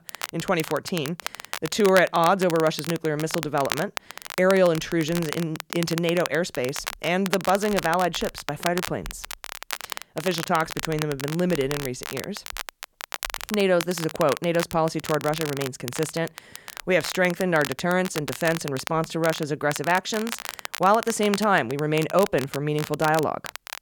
the two are at odds over russia's nuclear missile development, aerial intrusions in, into nato airspace, and the buzzing of allied ships by fighter planes. official talks between them have been limited in recent years. nato's, this is a quote, nato's policy toward russia remains consistent. We have strengthened our deterrence and defense in response to Russia's aggressive actions, while at the same time we remain open for meaningful dialogue.